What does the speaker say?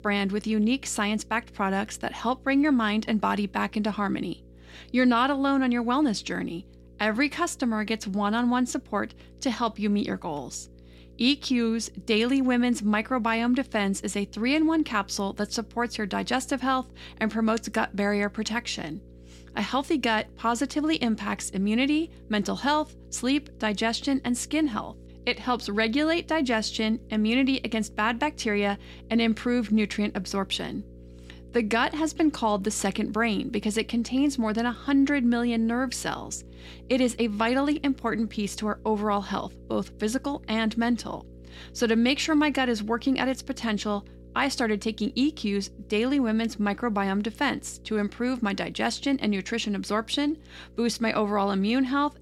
brand with unique science backed products that help bring your mind and body back into harmony. You're not alone on your wellness journey, every customer gets one on one support to help you meet your goals. EQ's Daily Women's Microbiome Defense is a three in one capsule that supports your digestive health and promotes gut barrier protection. A healthy gut positively impacts immunity, mental health, sleep, digestion, and skin health. It helps regulate digestion, immunity against bad bacteria, and improve nutrient absorption. The gut has been called the second brain because it contains more than 100 million nerve cells. It is a vitally important piece to our overall health, both physical and mental. So, to make sure my gut is working at its potential, I started taking EQ's Daily Women's Microbiome Defense to improve my digestion and nutrition absorption, boost my overall immune health,